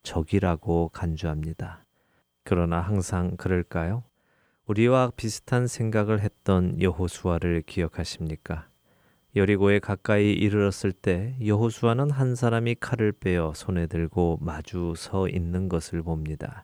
적이라고 간주합니다. 그러나 항상 그럴까요? 우리와 비슷한 생각을 했던 여호수아를 기억하십니까? 여리고에 가까이 이르렀을 때 여호수아는 한 사람이 칼을 빼어 손에 들고 마주 서 있는 것을 봅니다.